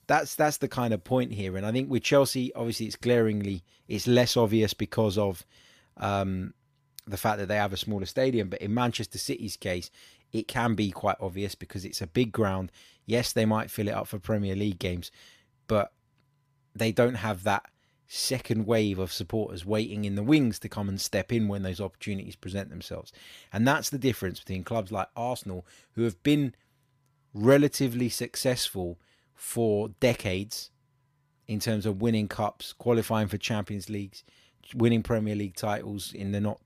that's that's the kind of point here and I think with Chelsea obviously it's glaringly it's less obvious because of um, the fact that they have a smaller stadium, but in Manchester City's case, it can be quite obvious because it's a big ground. Yes, they might fill it up for Premier League games, but they don't have that second wave of supporters waiting in the wings to come and step in when those opportunities present themselves. And that's the difference between clubs like Arsenal who have been relatively successful, for decades, in terms of winning cups, qualifying for Champions Leagues, winning Premier League titles in the not